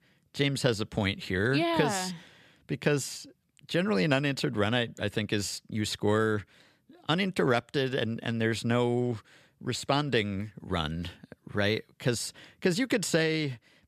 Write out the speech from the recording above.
James has a point here yeah. because generally, an unanswered run, I, I think, is you score uninterrupted and, and there's no responding run, right? Because Because you could say,